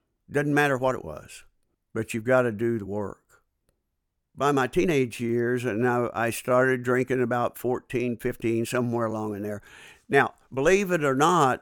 Doesn't matter what it was. But you've got to do the work. By my teenage years, and I, I started drinking about 14, 15, somewhere along in there. Now, believe it or not,